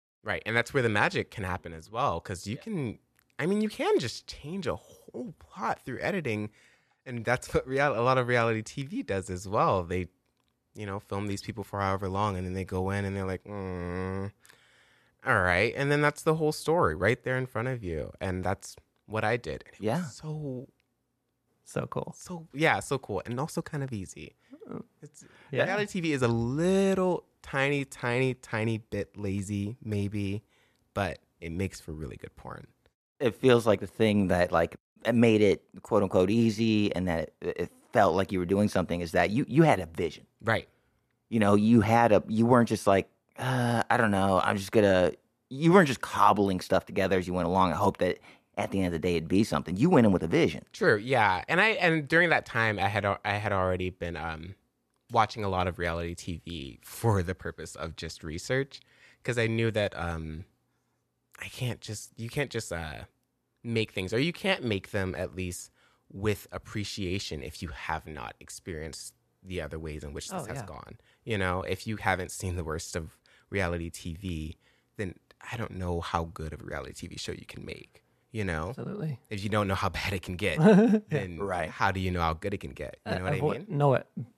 Right. And that's where the magic can happen as well cuz you yeah. can I mean, you can just change a whole plot through editing. And that's what real a lot of reality TV does as well. They you know, film these people for however long, and then they go in and they're like, mm, All right. And then that's the whole story right there in front of you. And that's what I did. And it yeah. Was so, so cool. So, yeah, so cool. And also kind of easy. It's yeah. reality TV is a little tiny, tiny, tiny bit lazy, maybe, but it makes for really good porn. It feels like the thing that, like, made it quote unquote easy, and that it. it felt like you were doing something is that you You had a vision right you know you had a you weren't just like uh, i don't know i'm just gonna you weren't just cobbling stuff together as you went along i hope that at the end of the day it'd be something you went in with a vision true yeah and i and during that time i had i had already been um watching a lot of reality tv for the purpose of just research because i knew that um i can't just you can't just uh make things or you can't make them at least with appreciation, if you have not experienced the other ways in which this oh, has yeah. gone, you know, if you haven't seen the worst of reality TV, then I don't know how good of a reality TV show you can make, you know, absolutely. If you don't know how bad it can get, yeah, then right, how do you know how good it can get? You uh, know what avoid, I mean? No it,